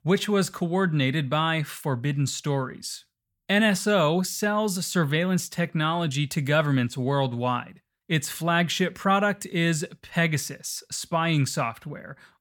which was coordinated by Forbidden Stories. NSO sells surveillance technology to governments worldwide. Its flagship product is Pegasus, spying software,